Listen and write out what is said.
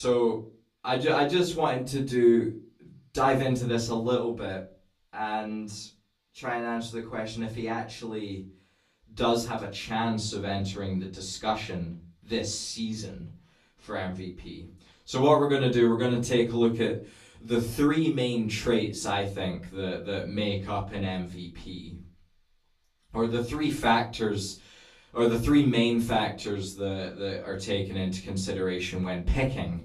I ju- I just wanted to do dive into this a little bit and. Try and answer the question if he actually does have a chance of entering the discussion this season for MVP. So, what we're going to do, we're going to take a look at the three main traits, I think, that, that make up an MVP. Or the three factors, or the three main factors that, that are taken into consideration when picking